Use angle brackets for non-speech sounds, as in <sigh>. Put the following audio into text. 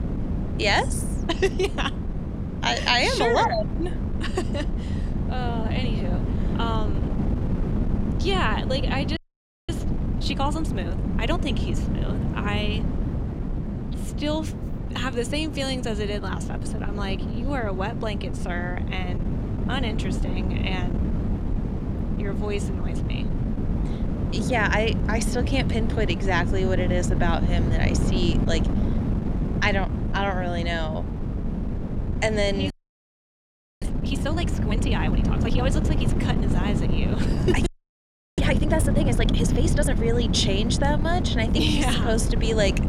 yes <laughs> yeah I, I am Sharon. alone <laughs> uh anywho. um yeah, like I just she calls him smooth. I don't think he's smooth. I still have the same feelings as I did last episode. I'm like, you are a wet blanket, sir, and uninteresting, and your voice annoys me yeah i I still can't pinpoint exactly what it is about him that I see like i don't I don't really know. And then he's, he's so like squinty eye when he talks. Like he always looks like he's cutting his eyes at you. I, <laughs> yeah, I think that's the thing is like his face doesn't really change that much, and I think yeah. he's supposed to be like